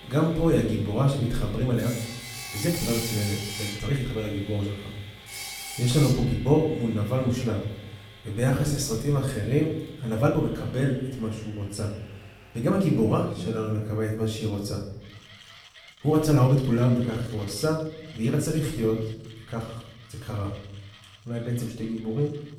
גם פה היא הגיבורה שמתחברים אליה, וזו כתיבה מצוינת, כי אתה צריך להתחבר לגיבור שלך. יש לנו פה גיבור מול נבל מושלם, וביחס לסרטים אחרים, הנבל פה מקבל את מה שהוא רוצה. וגם הגיבורה שלנו מקבל את מה שהיא רוצה. הוא רצה להרוג את כולם, וכך הוא עשה, והיא רצתה לחיות, וכך זה קרה. אולי בעצם שתי גיבורים?